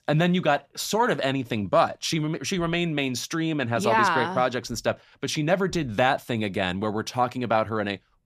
And then you got sort of anything but. She, rem- she remained mainstream and has yeah. all these great projects and stuff, but she never did that thing again where we're talking about her in a